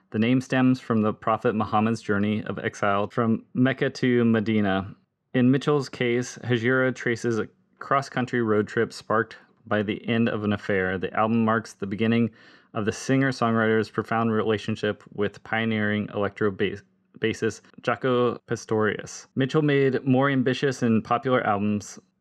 The name stems from the Prophet Muhammad's journey of exile from Mecca to Medina. In Mitchell's case, Hajira traces a cross-country road trip sparked by the end of an affair the album marks the beginning of the singer-songwriter's profound relationship with pioneering electro-bassist jaco pastorius mitchell made more ambitious and popular albums